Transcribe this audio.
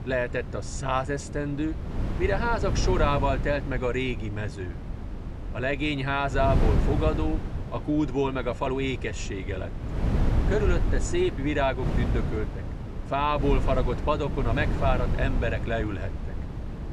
lehetett a százesztendő, mire házak sorával telt meg a régi mező. A legény házából fogadó, a kútból meg a falu ékessége lett. Körülötte szép virágok tündököltek, fából faragott padokon a megfáradt emberek leülhettek.